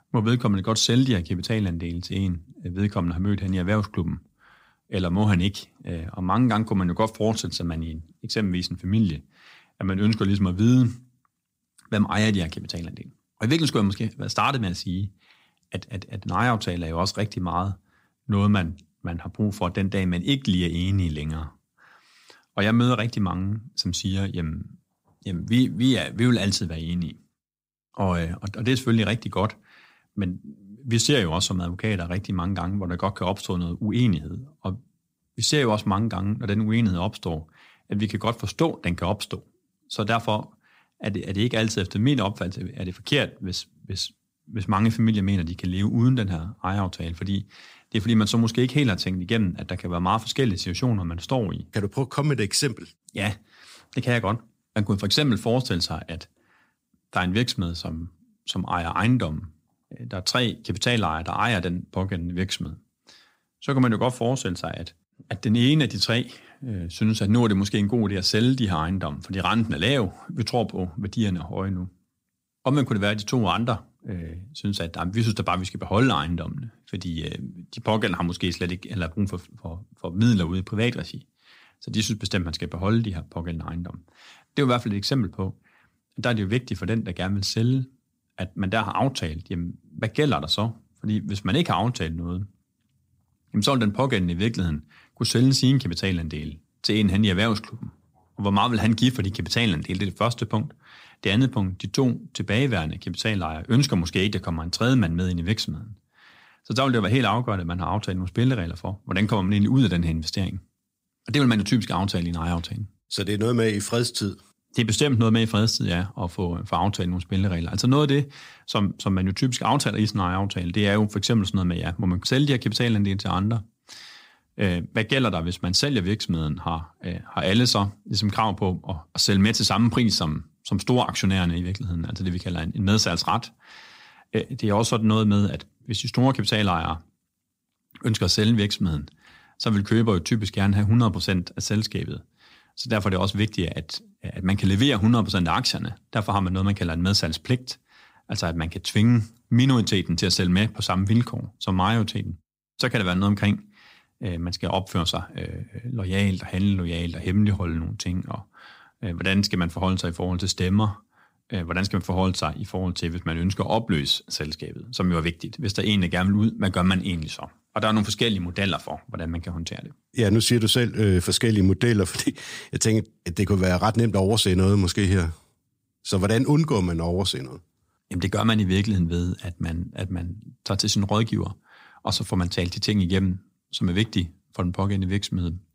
må vedkommende godt sælge de her kapitalandele til en, vedkommende har mødt han i erhvervsklubben, eller må han ikke. Og mange gange kunne man jo godt fortsætte så man i en, eksempelvis en familie, at man ønsker ligesom at vide, hvem ejer de her kapitalandele. Og i virkeligheden skulle jeg måske starte startet med at sige, at, at, at en er jo også rigtig meget noget, man, man har brug for den dag, man ikke lige er enige længere. Og jeg møder rigtig mange, som siger, jamen, vi, vi, er, vi vil altid være enige. Og, og det er selvfølgelig rigtig godt, men vi ser jo også som advokater rigtig mange gange, hvor der godt kan opstå noget uenighed. Og vi ser jo også mange gange, når den uenighed opstår, at vi kan godt forstå, at den kan opstå. Så derfor er det, er det ikke altid efter min opfattelse, at det forkert, hvis, hvis, hvis mange familier mener, de kan leve uden den her ejeraftale. fordi Det er fordi, man så måske ikke helt har tænkt igennem, at der kan være meget forskellige situationer, man står i. Kan du prøve at komme et eksempel? Ja, det kan jeg godt. Man kunne for eksempel forestille sig, at der er en virksomhed, som, som ejer ejendommen, der er tre kapitalejere, der ejer den pågældende virksomhed, så kan man jo godt forestille sig, at at den ene af de tre øh, synes, at nu er det måske en god idé at sælge de her ejendomme, fordi renten er lav. Vi tror på, at værdierne er høje nu. Om man kunne det være, at de to andre øh, synes, at der, vi synes, at, der bare, at vi skal beholde ejendommene, fordi øh, de pågældende har måske slet ikke eller brug for, for, for midler ude i privatregi. Så de synes bestemt, at man skal beholde de her pågældende ejendomme. Det er jo i hvert fald et eksempel på, at der er det jo vigtigt for den, der gerne vil sælge at man der har aftalt, jamen, hvad gælder der så? Fordi hvis man ikke har aftalt noget, jamen så vil den pågældende i virkeligheden kunne sælge sin kapitalandel til en hen i erhvervsklubben. Og hvor meget vil han give for de kapitalandel? Det er det første punkt. Det andet punkt, de to tilbageværende kapitalejere ønsker måske ikke, at der kommer en tredje mand med ind i virksomheden. Så der vil det jo være helt afgørende, at man har aftalt nogle spilleregler for, hvordan kommer man egentlig ud af den her investering. Og det vil man jo typisk aftale i en ejeraftale. Så det er noget med i fredstid, det er bestemt noget med i fredstid, ja, at få, få aftalt nogle spilleregler. Altså noget af det, som, som man jo typisk aftaler i sådan en aftale, det er jo fx sådan noget med, ja, må man sælge de her til andre? Hvad gælder der, hvis man sælger virksomheden, har, har alle så ligesom krav på at sælge med til samme pris som, som store aktionærerne i virkeligheden, altså det vi kalder en nedsælgsret? Det er også sådan noget med, at hvis de store kapitalejere ønsker at sælge virksomheden, så vil køber jo typisk gerne have 100% af selskabet. Så derfor er det også vigtigt, at, at man kan levere 100% af aktierne. Derfor har man noget, man kalder en medsalgspligt. Altså at man kan tvinge minoriteten til at sælge med på samme vilkår som majoriteten. Så kan det være noget omkring, at man skal opføre sig lojalt og handle lojalt og hemmeligholde nogle ting. Og hvordan skal man forholde sig i forhold til stemmer? Hvordan skal man forholde sig i forhold til, hvis man ønsker at opløse selskabet, som jo er vigtigt? Hvis der er en, gerne vil ud, hvad gør man egentlig så? Og der er nogle forskellige modeller for, hvordan man kan håndtere det. Ja, nu siger du selv øh, forskellige modeller, fordi jeg tænker, at det kunne være ret nemt at overse noget måske her. Så hvordan undgår man at overse noget? Jamen det gør man i virkeligheden ved, at man, at man tager til sin rådgiver, og så får man talt de ting igennem, som er vigtige for den pågældende virksomhed.